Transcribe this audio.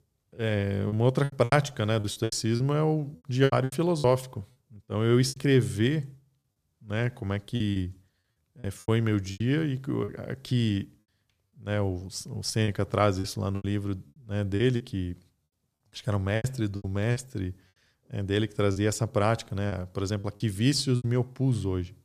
é uma outra prática né do estoicismo é o diário filosófico então eu escrever, né, como é que é, foi meu dia e que, aqui, né, o Sêneca traz isso lá no livro né, dele que acho que era o mestre do mestre é, dele que trazia essa prática, né, por exemplo, a que vícios me opus hoje,